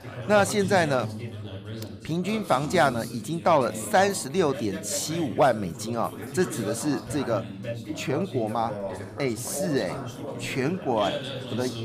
、哦！那现在呢，平均房价呢已经到了三十六点七五万美金啊、哦，这指的是这个全国吗？诶，是诶，全国诶。我的